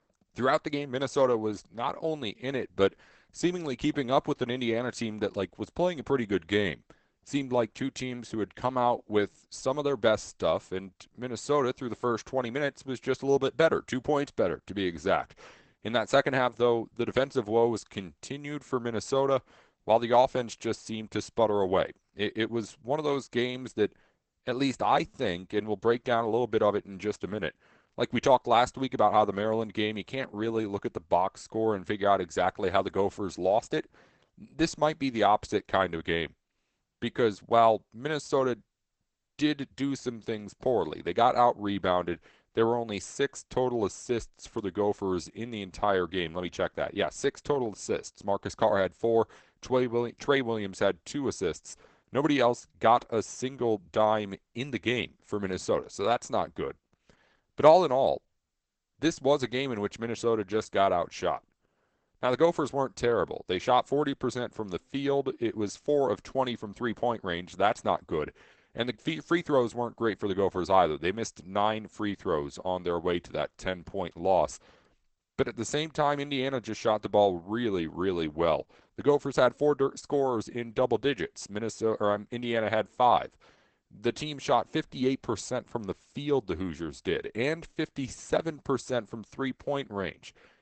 throughout the game, Minnesota was not only in it but seemingly keeping up with an Indiana team that, like, was playing a pretty good game. Seemed like two teams who had come out with some of their best stuff, and Minnesota, through the first 20 minutes, was just a little bit better, two points better, to be exact. In that second half, though, the defensive woe was continued for Minnesota, while the offense just seemed to sputter away. It, it was one of those games that, at least I think, and we'll break down a little bit of it in just a minute. Like we talked last week about how the Maryland game, you can't really look at the box score and figure out exactly how the Gophers lost it. This might be the opposite kind of game. Because while Minnesota did do some things poorly, they got out rebounded. There were only six total assists for the Gophers in the entire game. Let me check that. Yeah, six total assists. Marcus Carr had four. Trey Williams had two assists. Nobody else got a single dime in the game for Minnesota. So that's not good. But all in all, this was a game in which Minnesota just got outshot. Now the Gophers weren't terrible. They shot 40 percent from the field. It was four of 20 from three-point range. That's not good. And the fee- free throws weren't great for the Gophers either. They missed nine free throws on their way to that 10-point loss. But at the same time, Indiana just shot the ball really, really well. The Gophers had four dirt scores in double digits. Minnesota or um, Indiana had five. The team shot 58 percent from the field. The Hoosiers did, and 57 percent from three-point range.